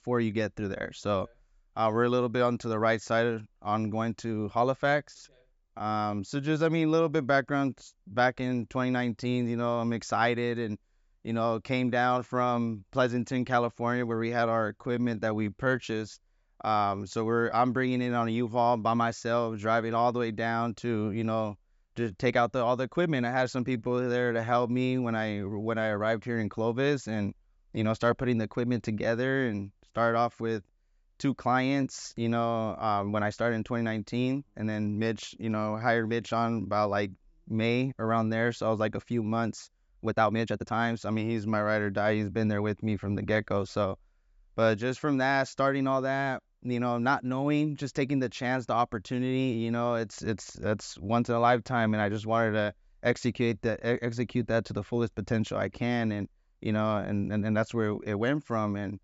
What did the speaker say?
you get through there. So okay. uh, we're a little bit on to the right side of, on going to Halifax. Okay. Um, so just, I mean, a little bit background back in 2019, you know, I'm excited and, you know, came down from Pleasanton, California, where we had our equipment that we purchased. Um, so we're I'm bringing it on a U-Haul by myself, driving all the way down to, you know, to take out the, all the equipment. I had some people there to help me when I, when I arrived here in Clovis and, you know, start putting the equipment together and start off with two clients, you know, um, when I started in 2019 and then Mitch, you know, hired Mitch on about like May around there. So I was like a few months without Mitch at the time. So, I mean, he's my ride or die. He's been there with me from the get-go. So, but just from that, starting all that, you know not knowing just taking the chance the opportunity you know it's it's that's once in a lifetime and i just wanted to execute that execute that to the fullest potential i can and you know and and, and that's where it went from and